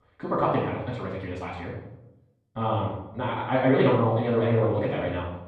Cooper Cup didn't have a, a terrific year this last year. Um nah, I, I really don't know any other any other way to look at that right now.